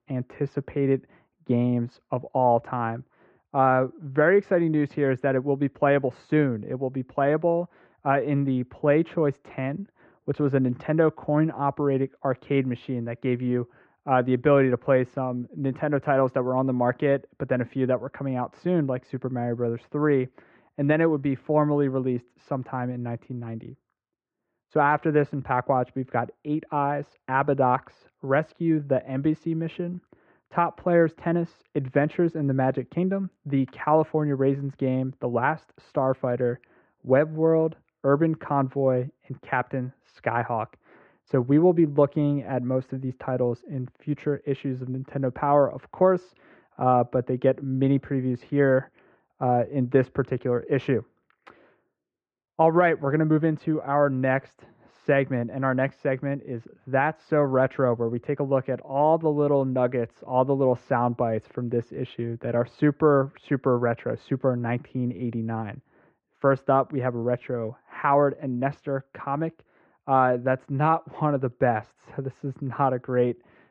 anticipated games of all time. Uh, very exciting news here is that it will be playable soon. It will be playable uh, in the Play Choice 10. Which was a Nintendo coin-operated arcade machine that gave you uh, the ability to play some Nintendo titles that were on the market, but then a few that were coming out soon, like Super Mario Brothers 3. And then it would be formally released sometime in 1990. So after this in PacWatch, we've got Eight Eyes, Abadox, Rescue, the NBC Mission, Top Players Tennis, Adventures in the Magic Kingdom, the California Raisins game, The Last Starfighter, Web World. Urban Convoy and Captain Skyhawk. So, we will be looking at most of these titles in future issues of Nintendo Power, of course, uh, but they get mini previews here uh, in this particular issue. All right, we're going to move into our next segment. And our next segment is That's So Retro, where we take a look at all the little nuggets, all the little sound bites from this issue that are super, super retro, super 1989. First up, we have a retro Howard and Nestor comic uh, that's not one of the best. This is not a great,